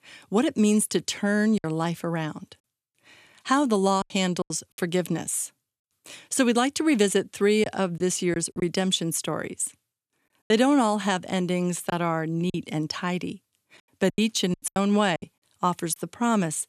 what it means to turn your life around how the law handles forgiveness so we'd like to revisit three of this year's redemption stories. They don't all have endings that are neat and tidy, but each in its own way offers the promise